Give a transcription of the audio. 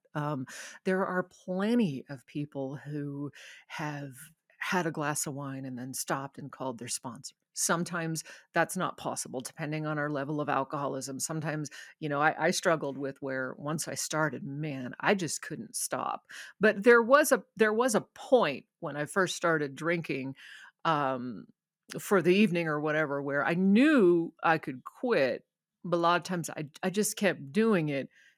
um, there are plenty of people who have had a glass of wine and then stopped and called their sponsor sometimes that's not possible depending on our level of alcoholism sometimes you know I, I struggled with where once i started man i just couldn't stop but there was a there was a point when i first started drinking um, for the evening or whatever where i knew i could quit but a lot of times I, I just kept doing it